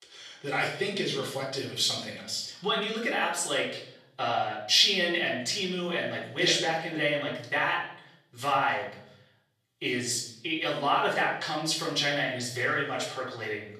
that I think is reflective of something else. When you look at apps like uh Sheehan and Timu and like Wish yep. back in the day, and like that vibe is a lot of that comes from China and is very much percolating